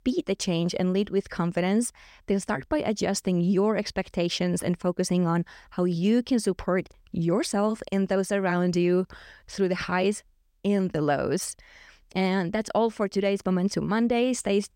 beat the change and lead with confidence, then start by adjusting your expectations and focusing on how you can support yourself and those around you through the highs and the lows. And that's all for today's momentum monday. Stay